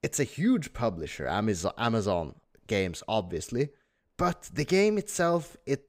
a huge publisher, Amazon, Amazon Games, obviously. But the game itself, it